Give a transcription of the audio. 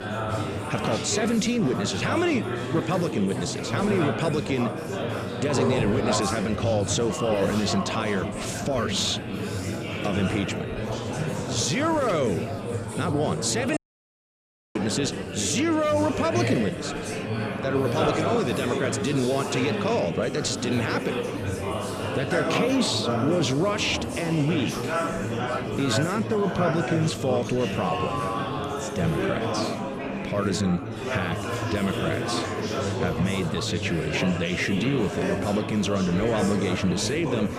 have called 17 witnesses. How many? Republican witnesses. How many Republican designated witnesses have been called so far in this entire farce of impeachment? Zero, not one. 17 witnesses, zero Republican witnesses that are Republican only. The Democrats didn't want to get called, right? That just didn't happen. That their case was rushed and weak is not the Republicans' fault or problem. It's Democrats, partisan hack Democrats. Have made this situation, they should deal with it. Republicans are under no obligation to save them.